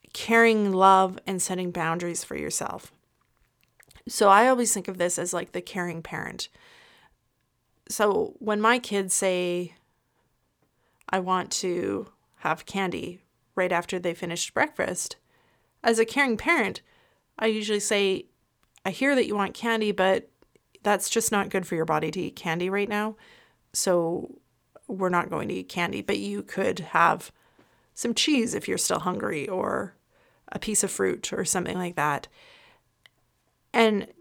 caring love and setting boundaries for yourself. So, I always think of this as like the caring parent. So, when my kids say, I want to have candy. Right after they finished breakfast. As a caring parent, I usually say, I hear that you want candy, but that's just not good for your body to eat candy right now. So we're not going to eat candy, but you could have some cheese if you're still hungry or a piece of fruit or something like that. And